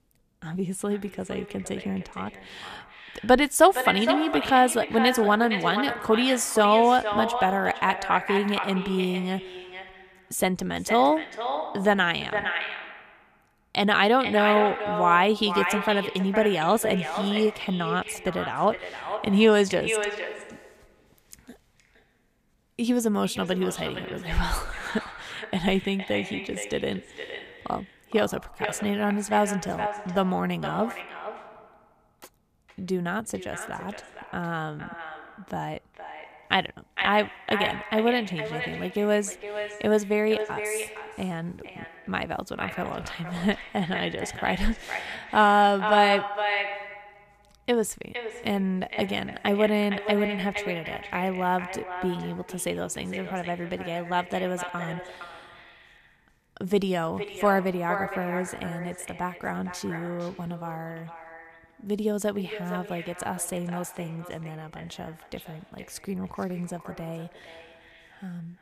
obviously, because I can sit here and talk. But it's so funny to me because when it's one on one, Cody is so much better at talking and being sentimental than I am. And I don't know why he gets in front of anybody else and he cannot spit it out. And he was just he was emotional but he was hiding it really well and i think that he just didn't well he also procrastinated on his vows until the morning of do not suggest that um but i don't know i again i wouldn't change anything like it was it was very us and my vows went on for a long time and i just cried uh but it was sweet and again i wouldn't i wouldn't have traded it i loved being able to say those things in front of everybody i loved that it was on video for our videographers and it's the background to one of our videos that we have like it's us saying those things and then a bunch of different like screen recordings of the day um,